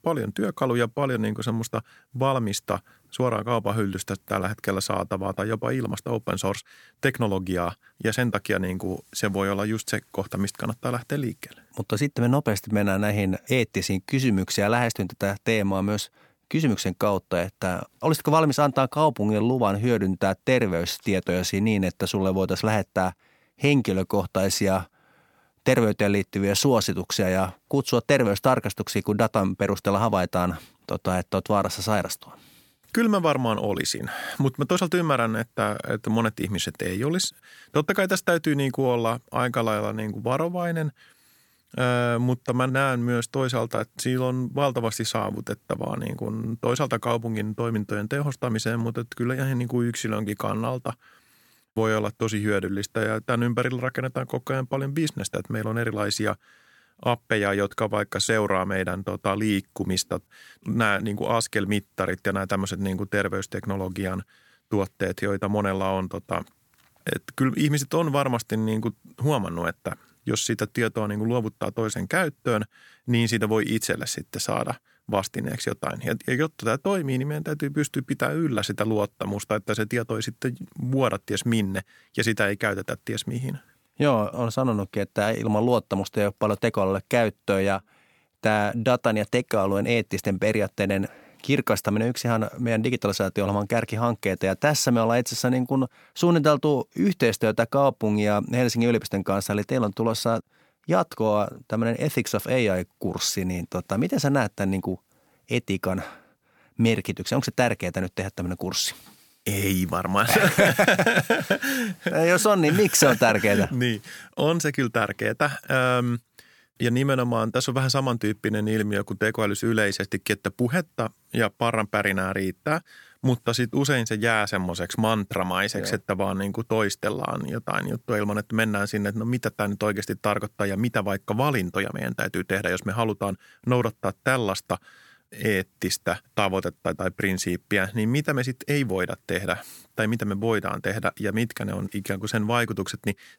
paljon työkaluja, paljon niin semmoista valmista suoraan kaupahyllystä tällä hetkellä saatavaa tai jopa ilmasta open source teknologiaa. Ja sen takia niin kuin se voi olla just se kohta, mistä kannattaa lähteä liikkeelle. Mutta sitten me nopeasti mennään näihin eettisiin kysymyksiin ja lähestyn tätä teemaa myös kysymyksen kautta, että olisitko valmis antaa kaupungin luvan hyödyntää terveystietojasi niin, että sulle voitaisiin lähettää henkilökohtaisia terveyteen liittyviä suosituksia ja kutsua terveystarkastuksia, kun datan perusteella havaitaan, että olet vaarassa sairastua? Kyllä mä varmaan olisin, mutta mä toisaalta ymmärrän, että monet ihmiset ei olisi. Totta kai tässä täytyy olla aika lailla varovainen, mutta mä näen myös toisaalta, että sillä on valtavasti saavutettavaa toisaalta kaupungin toimintojen tehostamiseen, mutta kyllä ihan yksilönkin kannalta. Voi olla tosi hyödyllistä ja tämän ympärillä rakennetaan koko ajan paljon bisnestä. Et meillä on erilaisia appeja, jotka vaikka seuraa meidän tota liikkumista. Nämä niinku askelmittarit ja nämä tämmöiset niinku terveysteknologian tuotteet, joita monella on. Tota. Et kyllä ihmiset on varmasti niinku huomannut, että jos sitä tietoa niinku luovuttaa toisen käyttöön, niin sitä voi itselle sitten saada vastineeksi jotain. Ja jotta tämä toimii, niin meidän täytyy pystyä pitämään yllä sitä luottamusta, että se tieto ei sitten vuoda ties minne ja sitä ei käytetä ties mihin. Joo, on sanonutkin, että ilman luottamusta ei ole paljon tekoalle käyttöä ja tämä datan ja tekoalueen eettisten periaatteiden kirkastaminen, yksihan meidän digitalisaation olevan kärkihankkeita ja tässä me ollaan itse asiassa niin kuin suunniteltu yhteistyötä kaupungin ja Helsingin yliopiston kanssa, eli teillä on tulossa jatkoa, tämmöinen Ethics of AI-kurssi, niin tota, miten sä näet tämän niin kuin etikan merkityksen? Onko se tärkeää nyt tehdä tämmöinen kurssi? Ei varmaan. Jos on, niin miksi se on tärkeää? niin, on se kyllä tärkeää. Ja nimenomaan tässä on vähän samantyyppinen ilmiö kuin tekoälys yleisesti, että puhetta ja parran riittää, mutta sitten usein se jää semmoiseksi mantramaiseksi, että vaan niinku toistellaan jotain juttua ilman, että mennään sinne, että no mitä tämä nyt oikeasti tarkoittaa ja mitä vaikka valintoja meidän täytyy tehdä, jos me halutaan noudattaa tällaista eettistä tavoitetta tai prinsiippiä, niin mitä me sitten ei voida tehdä tai mitä me voidaan tehdä ja mitkä ne on ikään kuin sen vaikutukset, niin